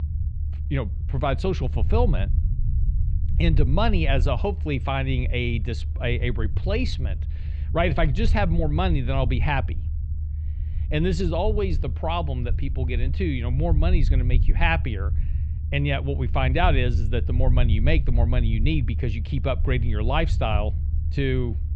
you know provide social fulfillment into money as a hopefully finding a a replacement right if i could just have more money then i'll be happy and this is always the problem that people get into you know more money is going to make you happier and yet what we find out is, is that the more money you make, the more money you need because you keep upgrading your lifestyle to